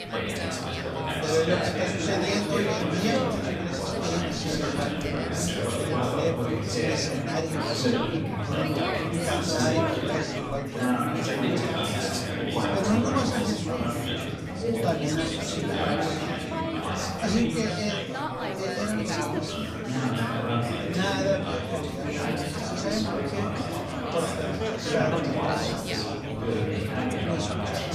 tekemään asioita ja pelättiin, että tietokone viimeistään niin poistaa kaikki työt ja näin poispäin. Ja se, se vastaus on kuitenkin se, että ei ne työt mihinkään katoa, ne vaan muuttuu. Ja tämä on niin oikeastaan, tämä, kun koko ajan puhutaan Suomessakin rakenteellisista muutoksista, mitä pitäisi väkisinkin nyt ajaa läpi, niin nämä on näitä rakenteellisia muutoksia, just mitä, mitä niin markkinoilla tapahtuu. Eli siis työn kuva muuttuu. Työt ei häviä mihinkään.